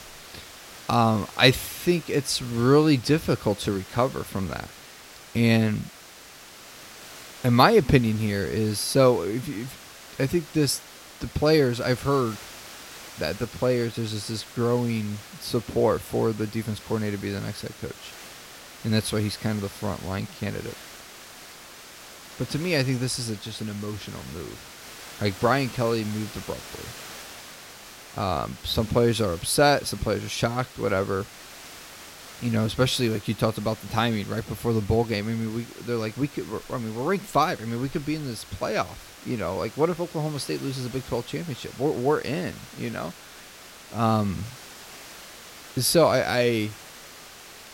um, I think it's really difficult to recover from that and in my opinion here is so if, if I think this the players I've heard that the players there's just this growing support for the defense coordinator to be the next head coach and that's why he's kind of the front line candidate. But to me, I think this is a, just an emotional move. Like Brian Kelly moved abruptly. Um, some players are upset. Some players are shocked. Whatever, you know. Especially like you talked about the timing right before the bowl game. I mean, we—they're like we could. We're, I mean, we're ranked five. I mean, we could be in this playoff. You know, like what if Oklahoma State loses a Big Twelve championship? We're, we're in. You know. Um. So I. I